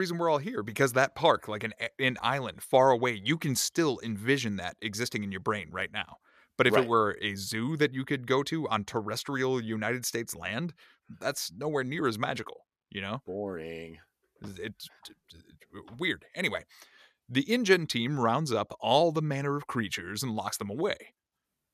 we're all here because that park, like an, an island far away, you can still envision that existing in your brain right now. But if right. it were a zoo that you could go to on terrestrial United States land, that's nowhere near as magical, you know. Boring. It's, it's, it's weird. Anyway. The InGen team rounds up all the manner of creatures and locks them away.